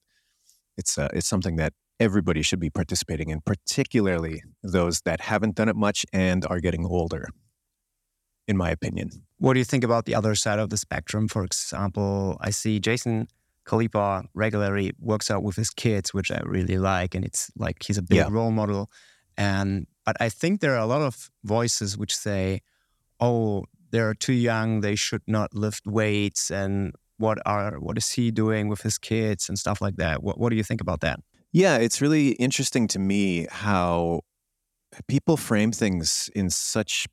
it's uh, it's something that. Everybody should be participating in, particularly those that haven't done it much and are getting older, in my opinion. What do you think about the other side of the spectrum? For example, I see Jason Kalipa regularly works out with his kids, which I really like. And it's like he's a big yeah. role model. And, but I think there are a lot of voices which say, oh, they're too young. They should not lift weights. And what, are, what is he doing with his kids and stuff like that? What, what do you think about that? yeah it's really interesting to me how people frame things in such